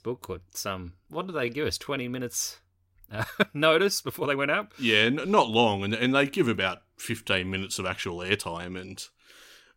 or some, what did they give us, 20 minutes uh, notice before they went up? Yeah, n- not long. And, and they give about 15 minutes of actual airtime. And